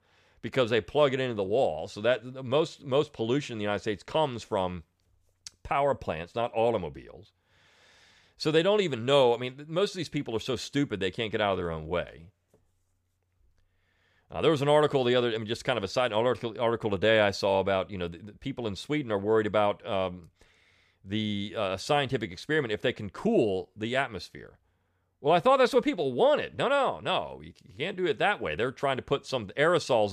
because they plug it into the wall so that most, most pollution in the united states comes from power plants not automobiles so they don't even know i mean most of these people are so stupid they can't get out of their own way uh, there was an article the other I mean, just kind of a side, an article article today I saw about you know the, the people in Sweden are worried about um, the uh, scientific experiment if they can cool the atmosphere. Well I thought that's what people wanted no no no you can't do it that way. They're trying to put some aerosols